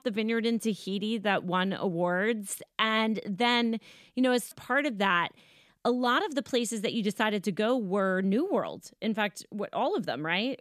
the vineyard in Tahiti that won awards? And then, you know, as part of that, a lot of the places that you decided to go were new world in fact what all of them right